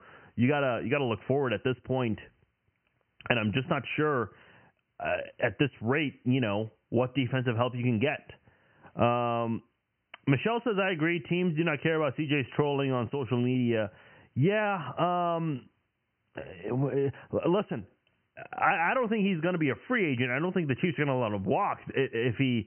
you gotta you gotta look forward at this point point. and i'm just not sure uh, at this rate you know what defensive help you can get um michelle says i agree teams do not care about cj's trolling on social media yeah um listen I, I don't think he's going to be a free agent i don't think the chiefs are going to let him walk if he